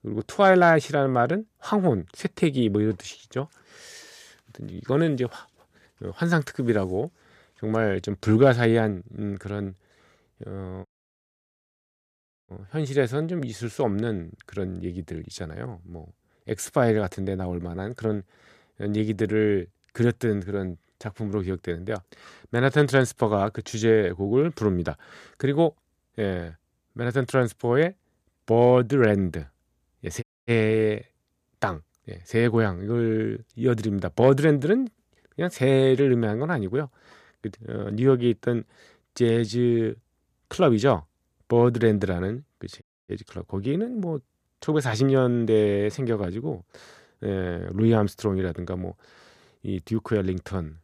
그리고 트와일라잇이라는 말은 황혼 쇠퇴기 뭐 이런 뜻이죠 이거는 이제 화, 환상특급이라고 정말 좀 불가사의한 그런 어, 현실에선좀 있을 수 없는 그런 얘기들 있잖아요 뭐 엑스파일 같은 데 나올 만한 그런, 그런 얘기들을 그렸던 그런 작품으로 기억되는데요. 맨하튼 트랜스퍼가 그 주제곡을 부릅니다. 그리고 예, 맨하튼 트랜스퍼의 버드랜드, 새 땅, 예, 새 고향 이걸 이어드립니다. 버드랜드는 그냥 새를 의미하는건 아니고요. 그 어, 뉴욕에 있던 재즈 클럽이죠. 버드랜드라는 그 재즈 클럽. 거기는 뭐 1940년대에 생겨가지고 예, 루이 암스트롱이라든가 뭐. 이 듀크 앨 링턴,